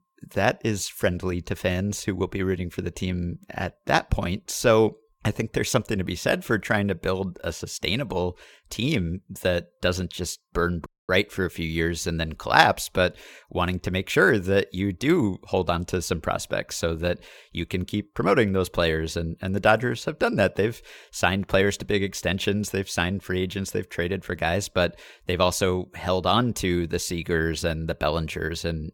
that is friendly to fans who will be rooting for the team at that point so I think there's something to be said for trying to build a sustainable team that doesn't just burn bright for a few years and then collapse, but wanting to make sure that you do hold on to some prospects so that you can keep promoting those players and, and the Dodgers have done that they've signed players to big extensions they've signed free agents they've traded for guys, but they've also held on to the Seegers and the bellingers and